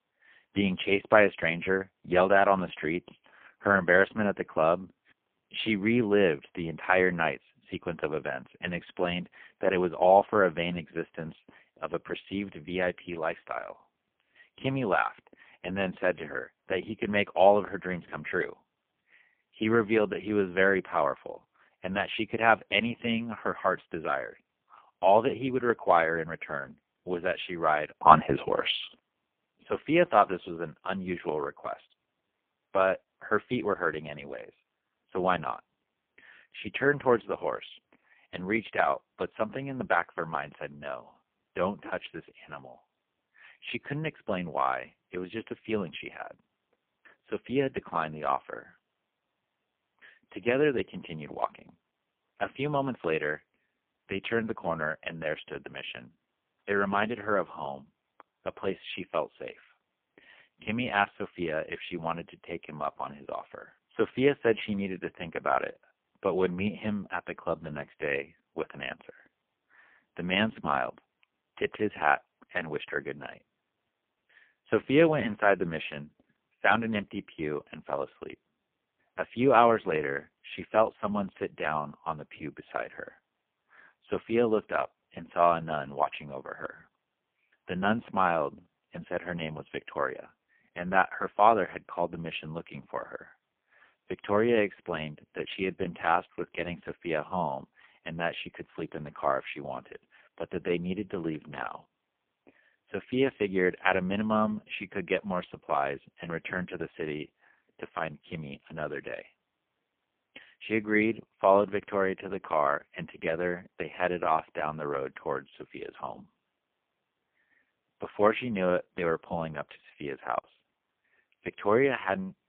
being chased by a stranger yelled at on the streets her embarrassment at the club. She relived the entire nights sequence of events and explained that it was all for a vain existence of a perceived VIP lifestyle. Kimmy laughed and then said to her that he could make all of her dreams come true. He revealed that he was very powerful and that she could have anything her heart's desired. All that he would require in return was that she ride on his horse. Sophia thought this was an unusual request, but her feet were hurting anyways. So, why not? She turned towards the horse and reached out, but something in the back of her mind said, No, don't touch this animal. She couldn't explain why, it was just a feeling she had. Sophia declined the offer. Together, they continued walking. A few moments later, they turned the corner, and there stood the mission. It reminded her of home, a place she felt safe. Kimmy asked Sophia if she wanted to take him up on his offer. Sophia said she needed to think about it, but would meet him at the club the next day with an answer. The man smiled, tipped his hat, and wished her good night. Sophia went inside the mission, found an empty pew, and fell asleep. A few hours later, she felt someone sit down on the pew beside her. Sophia looked up and saw a nun watching over her. The nun smiled and said her name was Victoria. And that her father had called the mission looking for her. Victoria explained that she had been tasked with getting Sophia home and that she could sleep in the car if she wanted, but that they needed to leave now. Sophia figured, at a minimum, she could get more supplies and return to the city to find Kimmy another day. She agreed, followed Victoria to the car, and together they headed off down the road towards Sophia's home before she knew it they were pulling up to sophia's house. victoria hadn't